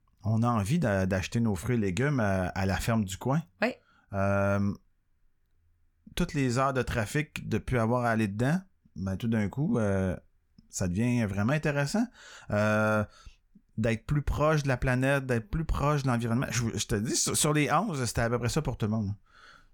on a envie de, d'acheter nos fruits et légumes à, à la ferme du coin. Oui. Euh, toutes les heures de trafic de plus avoir à aller dedans, mais ben, tout d'un coup, euh, ça devient vraiment intéressant. Euh, D'être plus proche de la planète, d'être plus proche de l'environnement. Je, je te dis, sur, sur les 11, c'était à peu près ça pour tout le monde.